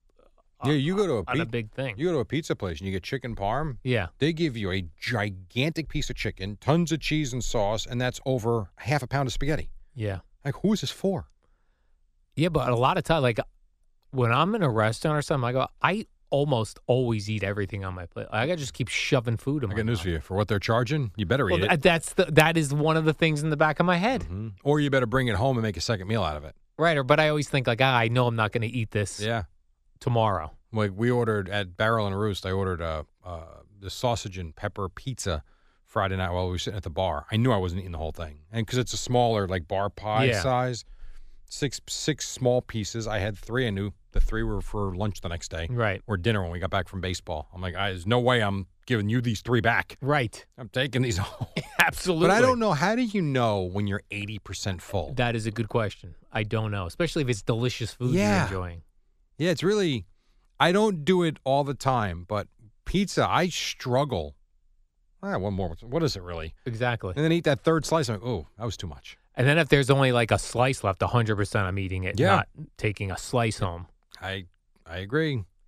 yeah you a, go to a, on pe- a big thing you go to a pizza place and you get chicken parm yeah they give you a gigantic piece of chicken tons of cheese and sauce and that's over half a pound of spaghetti yeah like who is this for yeah but a lot of times like when i'm in a restaurant or something i go i Almost always eat everything on my plate. I gotta just keep shoving food. In I my I got news mouth. for you. For what they're charging, you better well, eat. Th- it. That's the that is one of the things in the back of my head. Mm-hmm. Or you better bring it home and make a second meal out of it. Right. Or but I always think like ah, I know I'm not going to eat this. Yeah. Tomorrow. Like we ordered at Barrel and Roost. I ordered a the sausage and pepper pizza Friday night while we were sitting at the bar. I knew I wasn't eating the whole thing, and because it's a smaller like bar pie yeah. size, six six small pieces. I had three. I knew. The three were for lunch the next day, right, or dinner when we got back from baseball. I'm like, there's no way I'm giving you these three back, right? I'm taking these home, absolutely. But I don't know. How do you know when you're 80% full? That is a good question. I don't know, especially if it's delicious food yeah. you're enjoying. Yeah, it's really. I don't do it all the time, but pizza I struggle. I right, one more. What is it really? Exactly. And then eat that third slice. I'm like, oh, that was too much. And then if there's only like a slice left, 100% I'm eating it. Yeah. not taking a slice home. I I agree.